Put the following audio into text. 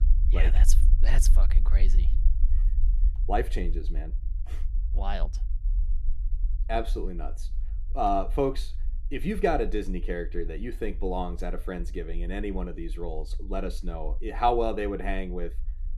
Like, yeah, that's that's fucking crazy. Life changes, man. Wild. Absolutely nuts. Uh, folks, if you've got a Disney character that you think belongs at a Friendsgiving in any one of these roles, let us know how well they would hang with